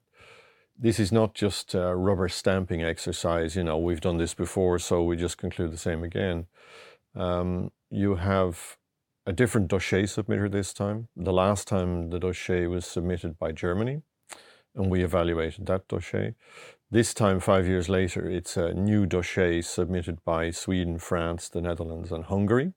this is not just a rubber stamping exercise. You know, we've done this before, so we just conclude the same again. Um, you have a different dossier submitter this time. The last time the dossier was submitted by Germany. And we evaluated that dossier. This time, five years later, it's a new dossier submitted by Sweden, France, the Netherlands, and Hungary.